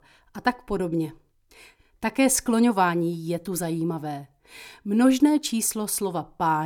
a tak podobně. Také skloňování je tu zajímavé. Množné číslo slova